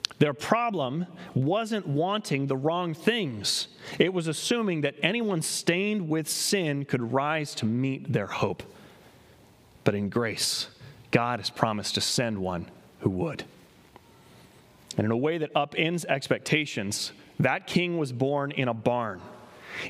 Their problem wasn't wanting the wrong things, it was assuming that anyone stained with sin could rise to meet their hope. But in grace, God has promised to send one who would. And in a way that upends expectations, that king was born in a barn,